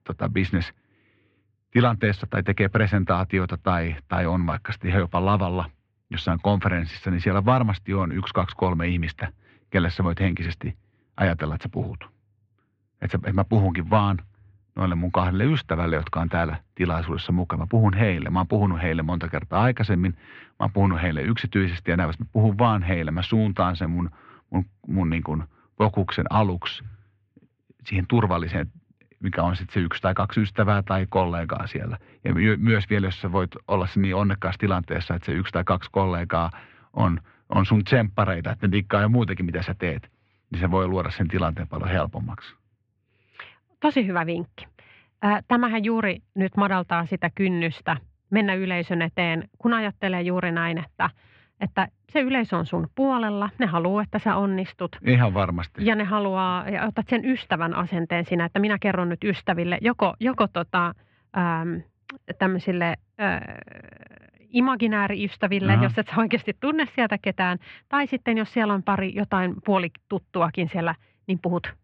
tota business, Tilanteessa tai tekee presentaatiota tai, tai on vaikka sitten jopa lavalla jossain konferenssissa, niin siellä varmasti on yksi, kaksi, kolme ihmistä, kelle sä voit henkisesti ajatella, että sä puhut. Että et mä puhunkin vaan noille mun kahdelle ystävälle, jotka on täällä tilaisuudessa mukana Mä puhun heille. Mä oon puhunut heille monta kertaa aikaisemmin. Mä oon puhunut heille yksityisesti ja näin Mä puhun vaan heille. Mä suuntaan sen mun vokuksen mun, mun niin aluksi siihen turvalliseen mikä on sit se yksi tai kaksi ystävää tai kollegaa siellä. Ja myös vielä, jos sä voit olla se niin onnekkaassa tilanteessa, että se yksi tai kaksi kollegaa on, on sun tsemppareita, että ne dikkaa ja muutenkin, mitä sä teet, niin se voi luoda sen tilanteen paljon helpommaksi. Tosi hyvä vinkki. Tämähän juuri nyt madaltaa sitä kynnystä mennä yleisön eteen, kun ajattelee juuri näin, että että se yleisö on sun puolella, ne haluaa, että sä onnistut. Ihan varmasti. Ja ne haluaa, ja otat sen ystävän asenteen sinä, että minä kerron nyt ystäville, joko, joko tota, äm, tämmöisille ä, imaginääriystäville, Aha. jos et saa oikeasti tunne sieltä ketään, tai sitten jos siellä on pari jotain puolituttuakin siellä, niin puhut